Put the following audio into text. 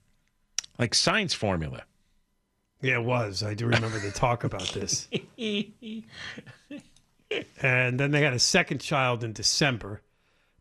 like science formula. Yeah, it was. I do remember the talk about this. and then they had a second child in December.